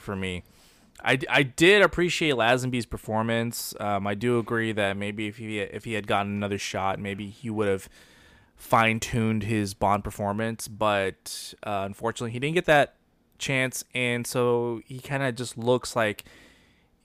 for me. I, I did appreciate Lazenby's performance. Um, I do agree that maybe if he if he had gotten another shot, maybe he would have fine tuned his Bond performance. But uh, unfortunately, he didn't get that chance, and so he kind of just looks like